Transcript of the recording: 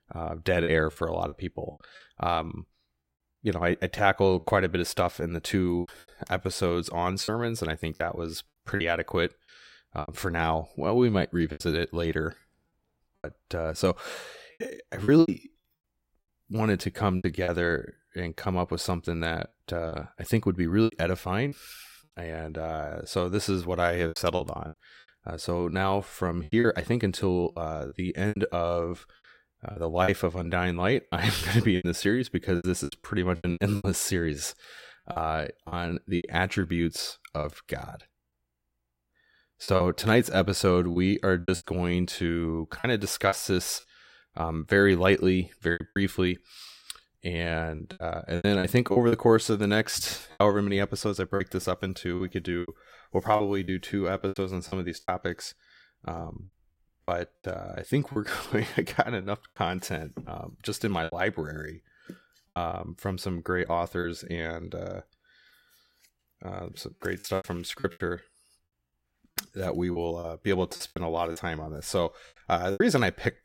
uh, dead air for a lot of people um you know I, I tackle quite a bit of stuff in the two episodes on sermons and i think that was pretty adequate um, for now well we might revisit it later but uh so i really wanted to come together and come up with something that uh, I think would be really edifying. And uh, so this is what I have settled on. Uh, so now, from here, I think until uh, the end of uh, the life of Undying Light, I'm going to be in this series because this is pretty much an endless series uh, on the attributes of God. So tonight's episode, we are just going to kind of discuss this um, very lightly, very briefly and uh and then i think over the course of the next however many episodes i break this up into we could do we'll probably do two episodes on some of these topics um but uh i think we're going i got enough content um just in my library um from some great authors and uh uh some great stuff from scripture that we will uh, be able to spend a lot of time on this so uh the reason i picked